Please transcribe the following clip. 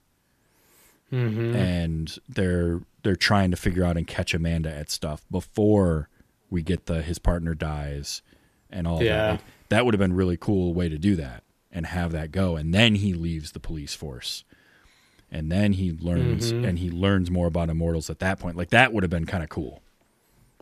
and they're they're trying to figure out and catch amanda at stuff before we get the his partner dies and all yeah. that like, that would have been really cool way to do that and have that go and then he leaves the police force and then he learns mm-hmm. and he learns more about immortals at that point like that would have been kind of cool